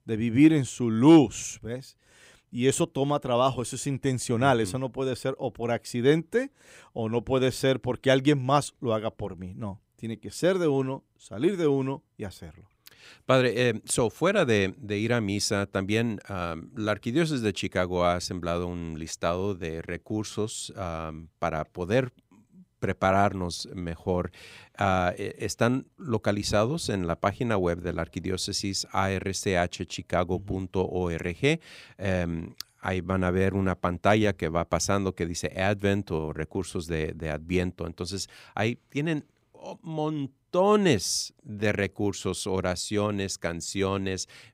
de vivir en su luz, ¿ves? Y eso toma trabajo, eso es intencional, eso no puede ser o por accidente o no puede ser porque alguien más lo haga por mí. No, tiene que ser de uno, salir de uno y hacerlo. Padre, eh, so, fuera de, de ir a misa, también uh, la Arquidiócesis de Chicago ha asemblado un listado de recursos uh, para poder. Prepararnos mejor. Uh, están localizados en la página web de la arquidiócesis, archchicago.org. Um, ahí van a ver una pantalla que va pasando que dice Advent o recursos de, de Adviento. Entonces ahí tienen oh, montones de recursos: oraciones, canciones,